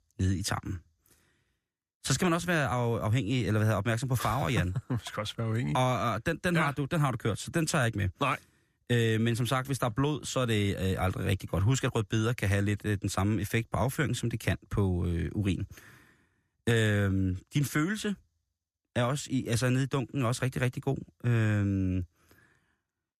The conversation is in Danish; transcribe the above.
nede i tarmen. Så skal man også være afhængig eller hvad hedder, opmærksom på farver, Jan. man skal også være afhængig. Og, øh, den, den, ja. har du, den har du kørt, så den tager jeg ikke med. Nej. Øh, men som sagt, hvis der er blod, så er det øh, aldrig rigtig godt. Husk, at bider kan have lidt øh, den samme effekt på afføringen, som det kan på øh, urin. Øh, din følelse er også i, altså, nede i dunken er også rigtig, rigtig god. Øh,